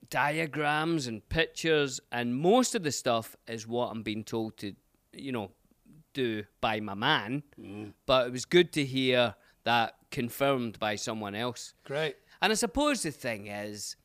diagrams and pictures, and most of the stuff is what I'm being told to, you know, do by my man. Mm. But it was good to hear that. Confirmed by someone else. Great. And I suppose the thing is,